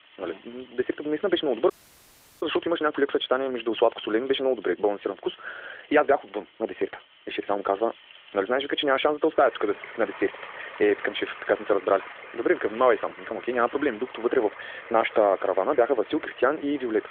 Десерта, наистина беше много добър, защото имаше някакво леко съчетание между Сладко- солено Беше много добре балансиран вкус, и аз бях отвън на десерта. И шеф само казва: Нали, знаеш, вика, че няма шанс да оставя тук на десертите. Е, ви шеф, така сме се разбрали. Добре, вика, внимавай сам. Викам, окей, няма проблем. Докато вътре в нашата каравана бяха Васил, Кристиян и Виолета.